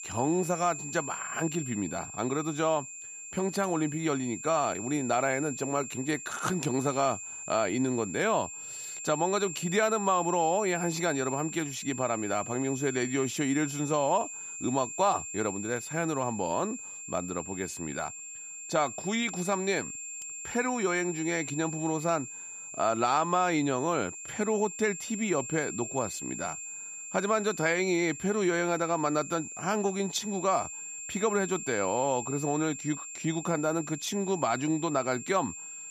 경사가 진짜 많길 빕니다. 안 그래도 저 평창 올림픽이 열리니까 우리 나라에는 정말 굉장히 큰 경사가 아, 있는 건데요. 자 뭔가 좀 기대하는 마음으로 예, 한 시간 여러분 함께해 주시기 바랍니다. 박명수의 레디오쇼 일일 순서 음악과 여러분들의 사연으로 한번 만들어 보겠습니다. 자 9293님 페루 여행 중에 기념품으로 산 아, 라마 인형을 페루 호텔 TV 옆에 놓고 왔습니다. 하지만 저 다행히 페루 여행하다가 만났던 한국인 친구가 픽업을 해줬대요. 그래서 오늘 귀, 귀국한다는 그 친구 마중도 나갈 겸